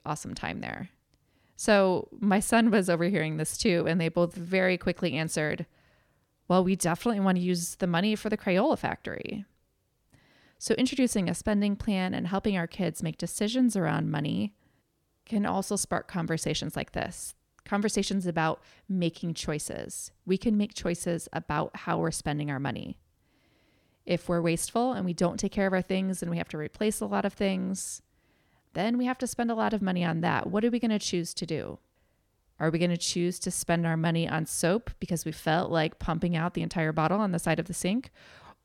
awesome time there so my son was overhearing this too and they both very quickly answered well we definitely want to use the money for the crayola factory so introducing a spending plan and helping our kids make decisions around money can also spark conversations like this Conversations about making choices. We can make choices about how we're spending our money. If we're wasteful and we don't take care of our things and we have to replace a lot of things, then we have to spend a lot of money on that. What are we going to choose to do? Are we going to choose to spend our money on soap because we felt like pumping out the entire bottle on the side of the sink?